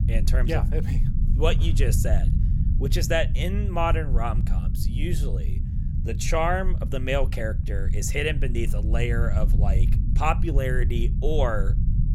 in terms yeah, of what you just said, which is that in modern rom-coms, usually the charm of the male character is hidden beneath a layer of like popularity or